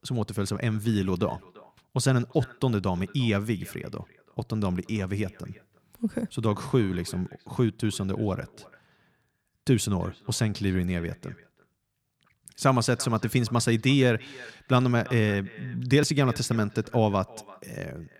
som återföljs av en vilodag. Och, och sen en åttonde dag med evig fred. Åttonde dagen blir evigheten. Okay. Så dag sju, liksom, sju tusende året. Tusen år och sen kliver vi in i evigheten. Samma sätt som att det finns massa idéer, bland med, eh, dels i gamla testamentet av att